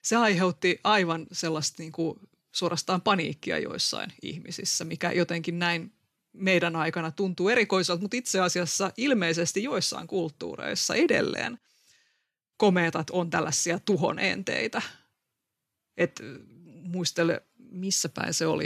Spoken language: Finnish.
se aiheutti aivan sellaista niinku, suorastaan paniikkia joissain ihmisissä, mikä jotenkin näin meidän aikana tuntuu erikoiselta. Mutta itse asiassa ilmeisesti joissain kulttuureissa edelleen komeetat on tällaisia tuhonenteitä. Että muistele, missä päin se